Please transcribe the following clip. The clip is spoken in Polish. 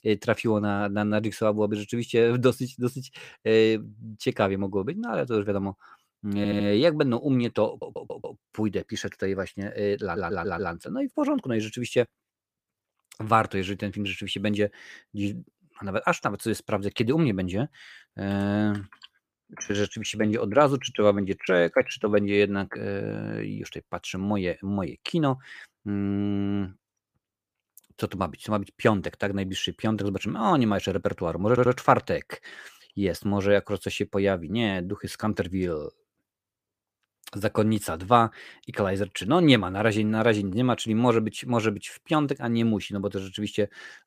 trafiło na Jigsa'a na, na byłoby rzeczywiście dosyć, dosyć yy, ciekawie mogło być, no ale to już wiadomo. Jak będą u mnie, to pójdę, piszę tutaj, właśnie, lance. No i w porządku. No i rzeczywiście warto, jeżeli ten film rzeczywiście będzie, a nawet, aż, nawet co jest, sprawdzę, kiedy u mnie będzie. Czy rzeczywiście będzie od razu, czy trzeba będzie czekać, czy to będzie jednak, już tutaj patrzę moje, moje kino. Co to ma być? Co ma być piątek, tak? Najbliższy piątek, zobaczymy. O, nie ma jeszcze repertuaru. Może czwartek jest, może jak coś się pojawi. Nie, duchy z Canterville. Zakonnica 2 i 3. No nie ma, na razie, na razie nie ma, czyli może być, może być w piątek, a nie musi, no bo to rzeczywiście